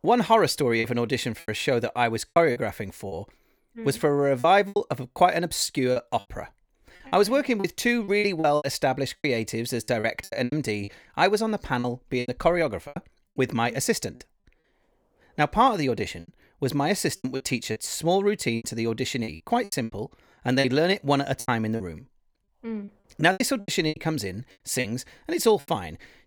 one horror story of an audition for a show that I was choreographing for mm. was for a revival of a, quite an obscure opera okay. i was working with two really well established creatives as director and md i was on the panel being the choreographer with my mm. assistant now part of the audition was my assistant would teach a small routine to the auditionee quite simple and they'd learn it one at a time in the room mm. Now this auditionee comes in, sings, and it's all fine.